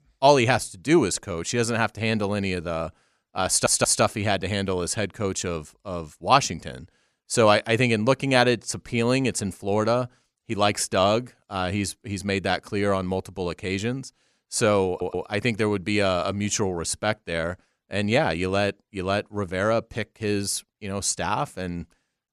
all he has to do is coach; he doesn't have to handle any of the uh, stuff he had to handle as head coach of, of Washington. So I, I think in looking at it, it's appealing. It's in Florida. He likes Doug. Uh, he's he's made that clear on multiple occasions. So I think there would be a, a mutual respect there. And yeah, you let you let Rivera pick his you know staff and